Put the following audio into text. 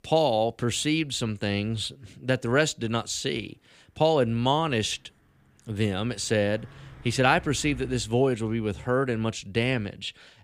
Paul perceived some things that the rest did not see. Paul admonished them, it said, he said, I perceive that this voyage will be with hurt and much damage.